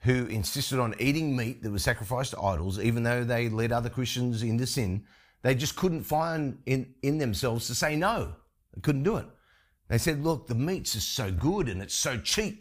who insisted on eating meat that was sacrificed to idols, even though they led other Christians into sin, they just couldn't find in, in themselves to say no. They couldn't do it. They said, look, the meats are so good and it's so cheap